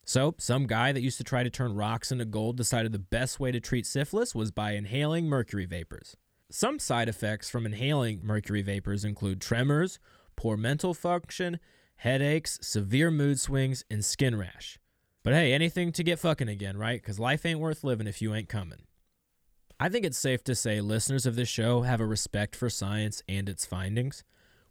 So, some guy that used to try to turn rocks into gold decided the best way to treat syphilis was by inhaling mercury vapors. Some side effects from inhaling mercury vapors include tremors, poor mental function, headaches, severe mood swings, and skin rash. But hey, anything to get fucking again, right? Because life ain't worth living if you ain't coming. I think it's safe to say listeners of this show have a respect for science and its findings.